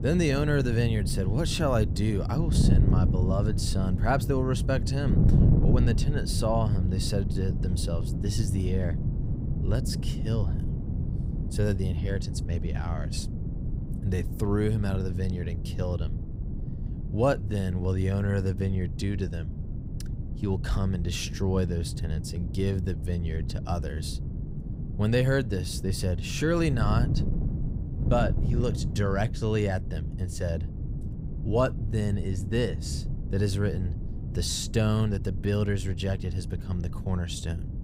Then the owner of the vineyard said, What shall I do? I will send my beloved son. Perhaps they will respect him. But when the tenants saw him, they said to themselves, This is the heir. Let's kill him so that the inheritance may be ours. And they threw him out of the vineyard and killed him. What then will the owner of the vineyard do to them? He will come and destroy those tenants and give the vineyard to others. When they heard this, they said, Surely not. But he looked directly at them and said, What then is this that is written? The stone that the builders rejected has become the cornerstone.